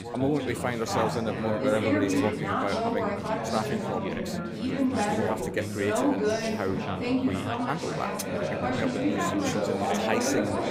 a moment we find ourselves in at the moment where everybody's talking about having staffing problems, we have to get creative in how we handle that and coming up with new solutions and enticing and